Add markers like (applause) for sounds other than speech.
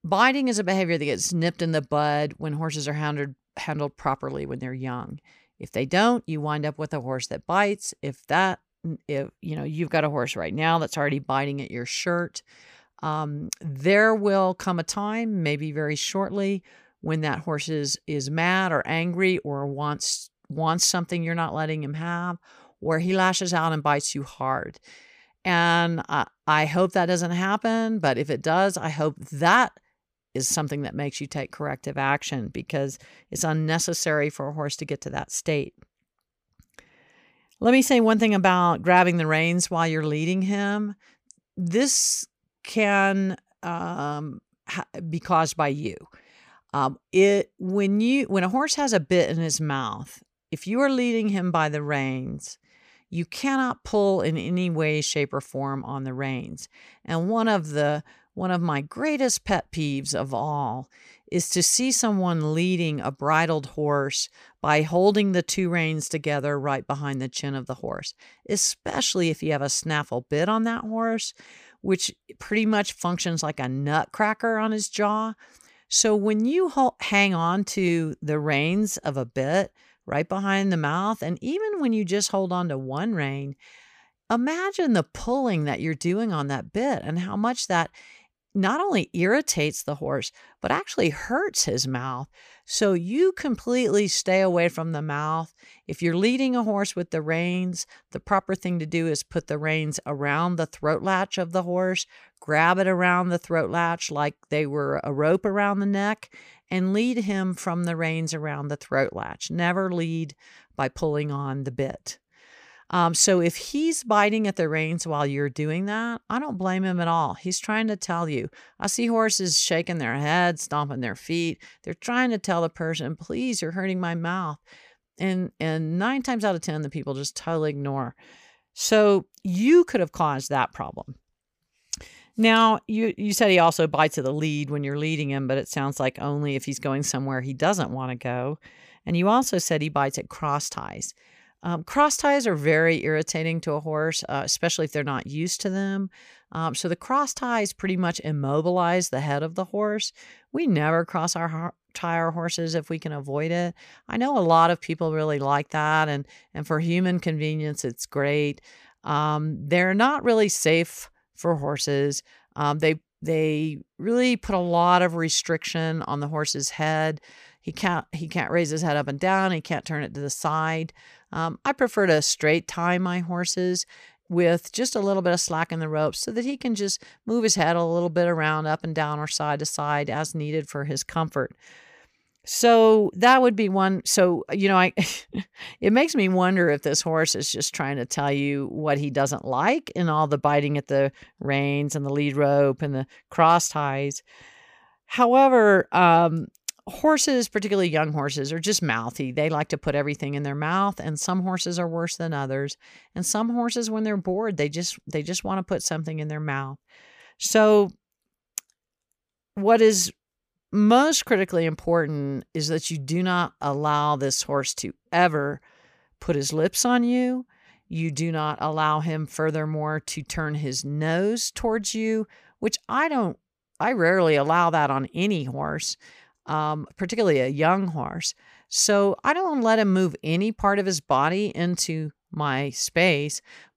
Biting is a behavior that gets nipped in the bud when horses are hand, handled properly when they're young. If they don't, you wind up with a horse that bites. If that, if you know, you've got a horse right now that's already biting at your shirt, um, there will come a time, maybe very shortly. When that horse is, is mad or angry or wants wants something you're not letting him have, or he lashes out and bites you hard, and I, I hope that doesn't happen. But if it does, I hope that is something that makes you take corrective action because it's unnecessary for a horse to get to that state. Let me say one thing about grabbing the reins while you're leading him. This can um, ha- be caused by you. Uh, it when you when a horse has a bit in his mouth, if you are leading him by the reins, you cannot pull in any way, shape, or form on the reins. And one of the one of my greatest pet peeves of all is to see someone leading a bridled horse by holding the two reins together right behind the chin of the horse, especially if you have a snaffle bit on that horse, which pretty much functions like a nutcracker on his jaw. So, when you hang on to the reins of a bit right behind the mouth, and even when you just hold on to one rein, imagine the pulling that you're doing on that bit and how much that. Not only irritates the horse, but actually hurts his mouth. So you completely stay away from the mouth. If you're leading a horse with the reins, the proper thing to do is put the reins around the throat latch of the horse, grab it around the throat latch like they were a rope around the neck and lead him from the reins around the throat latch. Never lead by pulling on the bit. Um, so if he's biting at the reins while you're doing that, I don't blame him at all. He's trying to tell you. I see horses shaking their heads, stomping their feet. They're trying to tell the person, "Please, you're hurting my mouth." And, and nine times out of ten, the people just totally ignore. So you could have caused that problem. Now you you said he also bites at the lead when you're leading him, but it sounds like only if he's going somewhere he doesn't want to go. And you also said he bites at cross ties. Um, cross ties are very irritating to a horse, uh, especially if they're not used to them. Um, so the cross ties pretty much immobilize the head of the horse. We never cross our ho- tie our horses if we can avoid it. I know a lot of people really like that, and and for human convenience it's great. Um, they're not really safe for horses. Um, they they really put a lot of restriction on the horse's head he can't he can't raise his head up and down he can't turn it to the side um, i prefer to straight tie my horses with just a little bit of slack in the rope so that he can just move his head a little bit around up and down or side to side as needed for his comfort so that would be one. So you know, I (laughs) it makes me wonder if this horse is just trying to tell you what he doesn't like in all the biting at the reins and the lead rope and the cross ties. However, um, horses, particularly young horses, are just mouthy. They like to put everything in their mouth, and some horses are worse than others. And some horses, when they're bored, they just they just want to put something in their mouth. So, what is most critically important is that you do not allow this horse to ever put his lips on you. You do not allow him, furthermore, to turn his nose towards you, which I don't, I rarely allow that on any horse, um, particularly a young horse. So I don't let him move any part of his body into my space,